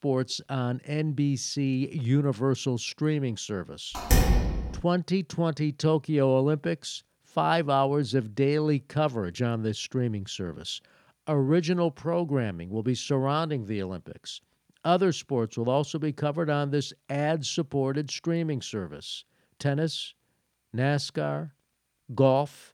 on NBC Universal streaming service. 2020 Tokyo Olympics, 5 hours of daily coverage on this streaming service. Original programming will be surrounding the Olympics. Other sports will also be covered on this ad supported streaming service tennis, NASCAR, golf.